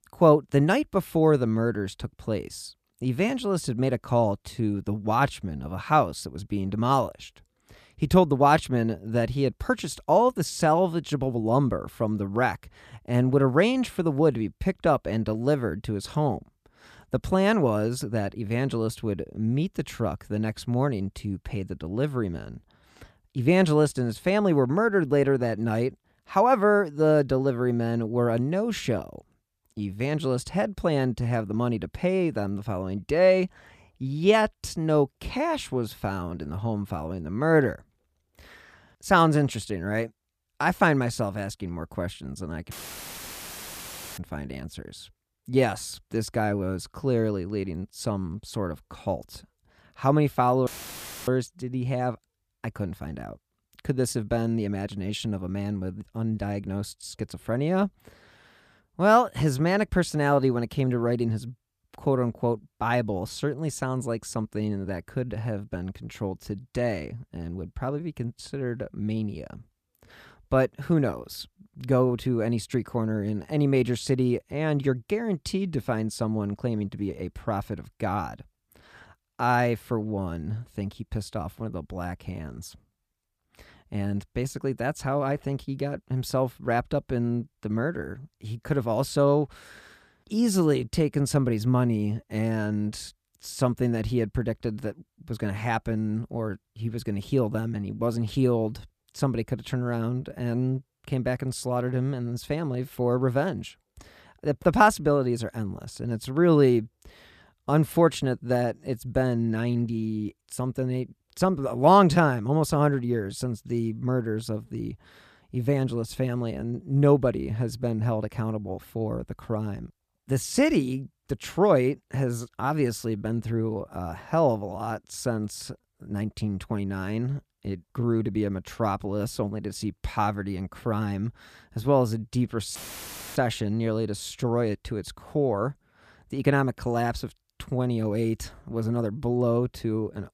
quote, The night before the murders took place, the Evangelist had made a call to the watchman of a house that was being demolished. He told the watchman that he had purchased all of the salvageable lumber from the wreck and would arrange for the wood to be picked up and delivered to his home. The plan was that Evangelist would meet the truck the next morning to pay the delivery men. Evangelist and his family were murdered later that night. However, the delivery men were a no show. Evangelist had planned to have the money to pay them the following day, yet no cash was found in the home following the murder. Sounds interesting, right? I find myself asking more questions than I can find answers. Yes, this guy was clearly leading some sort of cult. How many followers did he have? I couldn't find out. Could this have been the imagination of a man with undiagnosed schizophrenia? Well, his manic personality when it came to writing his quote unquote Bible certainly sounds like something that could have been controlled today and would probably be considered mania but who knows go to any street corner in any major city and you're guaranteed to find someone claiming to be a prophet of god i for one think he pissed off one of the black hands and basically that's how i think he got himself wrapped up in the murder he could have also easily taken somebody's money and something that he had predicted that was going to happen or he was going to heal them and he wasn't healed Somebody could have turned around and came back and slaughtered him and his family for revenge. The possibilities are endless, and it's really unfortunate that it's been 90 something, a long time, almost 100 years since the murders of the evangelist family, and nobody has been held accountable for the crime. The city, Detroit, has obviously been through a hell of a lot since 1929. It grew to be a metropolis only to see poverty and crime, as well as a deep recession, nearly destroy it to its core. The economic collapse of 2008 was another blow to an